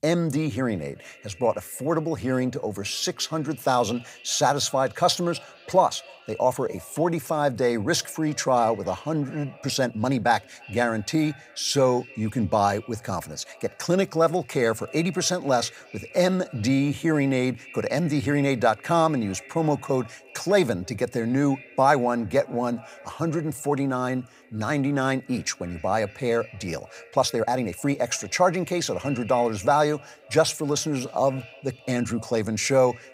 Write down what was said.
md hearing aid has brought affordable hearing to over 600,000 satisfied customers plus they offer a 45-day risk-free trial with a 100% money-back guarantee so you can buy with confidence. Get clinic-level care for 80% less with MD Hearing Aid. Go to mdhearingaid.com and use promo code claven to get their new buy one get one 149.99 each when you buy a pair deal plus they're adding a free extra charging case at $100 value just for listeners of the andrew claven show